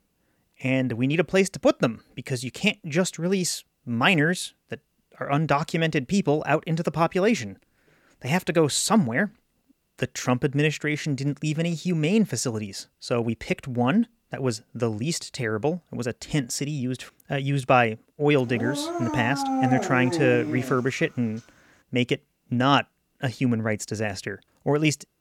and we need a place to put them because you can't just release minors that are undocumented people out into the population. They have to go somewhere the trump administration didn't leave any humane facilities so we picked one that was the least terrible it was a tent city used uh, used by oil diggers in the past and they're trying to refurbish it and make it not a human rights disaster or at least